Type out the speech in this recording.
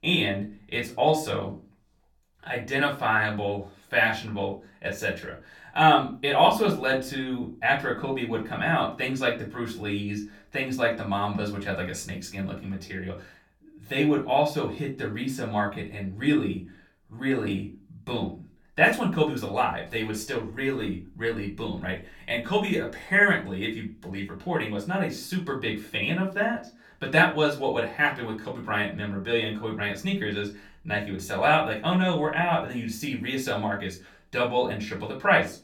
and it's also identifiable. Fashionable, etc. Um, it also has led to, after a Kobe would come out, things like the Bruce Lee's, things like the Mambas, which had like a snakeskin looking material, they would also hit the Risa market and really, really boom. That's when Kobe was alive. They would still really, really boom, right? And Kobe apparently, if you believe reporting, was not a super big fan of that. But that was what would happen with Kobe Bryant memorabilia and Kobe Bryant sneakers: is Nike would sell out, like, oh no, we're out, and then you'd see resale markets double and triple the price.